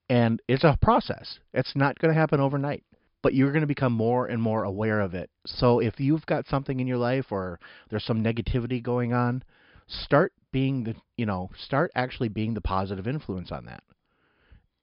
And it's a process, it's not going to happen overnight. But you're going to become more and more aware of it. So if you've got something in your life or there's some negativity going on, start being the, you know, start actually being the positive influence on that.